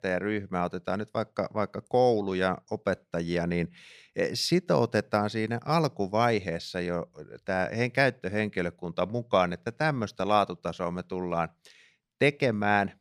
otetaan nyt vaikka, vaikka kouluja, opettajia, niin sitoutetaan siinä alkuvaiheessa jo tämä käyttöhenkilökunta mukaan, että tämmöistä laatutasoa me tullaan tekemään